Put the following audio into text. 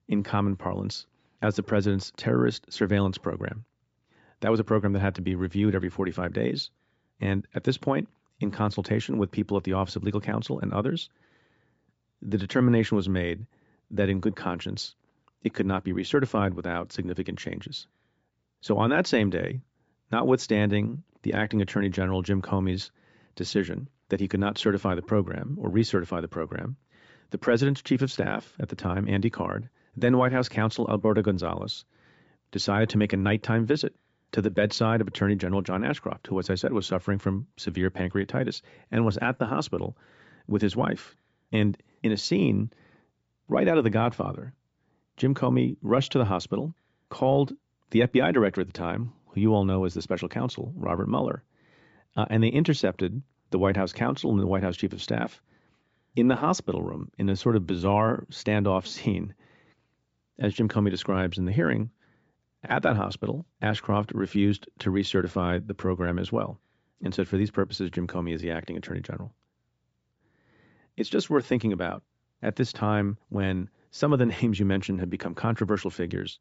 in common parlance as the president's terrorist surveillance program. That was a program that had to be reviewed every 45 days. And at this point, in consultation with people at the Office of Legal Counsel and others, the determination was made that in good conscience it could not be recertified without significant changes. So, on that same day, notwithstanding the acting Attorney General Jim Comey's decision that he could not certify the program or recertify the program. The President's Chief of Staff at the time, Andy Card, then White House Counsel Alberta Gonzalez, decided to make a nighttime visit to the bedside of Attorney General John Ashcroft, who, as I said, was suffering from severe pancreatitis and was at the hospital with his wife. And in a scene right out of The Godfather, Jim Comey rushed to the hospital, called the FBI director at the time who you all know as the special counsel, Robert Mueller. Uh, and they intercepted the White House counsel and the White House chief of staff in the hospital room in a sort of bizarre standoff scene. As Jim Comey describes in the hearing, at that hospital, Ashcroft refused to recertify the program as well and said, so for these purposes, Jim Comey is the acting attorney general. It's just worth thinking about at this time when some of the names you mentioned have become controversial figures,